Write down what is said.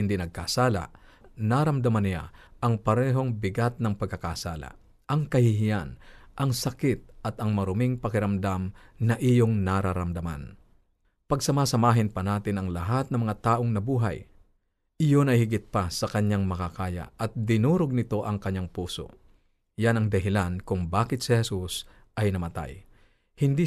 nagkasala, naramdaman niya ang parehong bigat ng pagkakasala, ang kahihiyan, ang sakit at ang maruming pakiramdam na iyong nararamdaman. Pagsamasamahin pa natin ang lahat ng mga taong nabuhay, iyon ay higit pa sa kanyang makakaya at dinurog nito ang kanyang puso. Yan ang dahilan kung bakit si Jesus ay namatay. Hindi